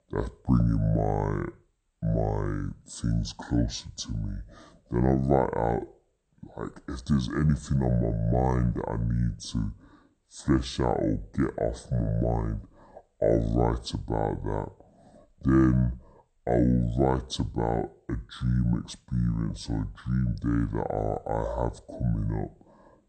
that's bringing my my things closer to me. Then I'll write out like if there's anything on my mind that I need to flesh out or get off my mind i'll write about that then i will write about a dream experience or a dream day that i have coming up